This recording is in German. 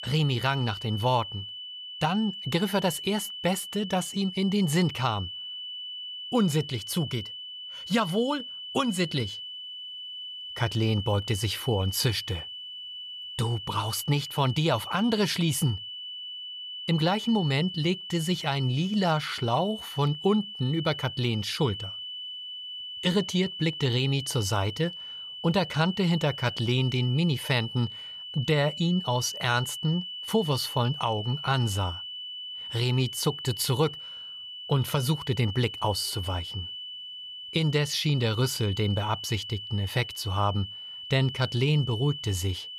Remi rang nach den Worten, dann griff er das erstbeste, das ihm in den Sinn kam. "Unsittlich zugeht." "Jawohl, unsittlich." Kathleen beugte sich vor und zischte. "Du brauchst nicht von dir auf andere schließen." Im gleichen Moment legte sich ein lila Schlauch von unten über Kathleens Schulter. Irritiert blickte Remi zur Seite und erkannte hinter Kathleen den Minifanten, der ihn aus ernsten, vorwurfsvollen Augen ansah. Remi zuckte zurück und versuchte den Blick auszuweichen. Indes schien der Rüssel den beabsichtigten Effekt zu haben, denn Kathleen beruhigte sich.